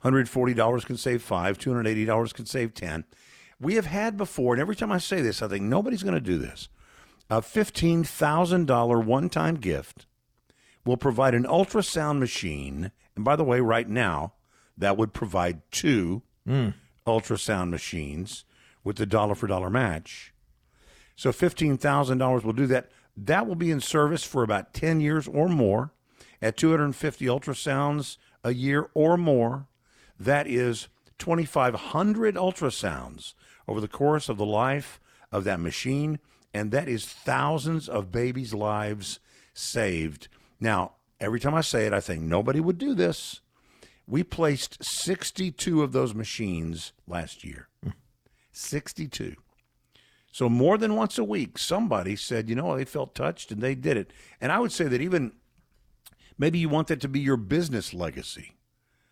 Mm-hmm. $140 can save five. $280 can save 10. We have had before, and every time I say this, I think nobody's going to do this, a $15,000 one-time gift will provide an ultrasound machine. And by the way, right now, that would provide two mm. ultrasound machines with the dollar-for-dollar dollar match. So $15,000 will do that. That will be in service for about 10 years or more at 250 ultrasounds a year or more. That is 2,500 ultrasounds over the course of the life of that machine. And that is thousands of babies' lives saved. Now, every time I say it, I think nobody would do this. We placed 62 of those machines last year. 62. So more than once a week, somebody said, "You know, they felt touched, and they did it." And I would say that even maybe you want that to be your business legacy.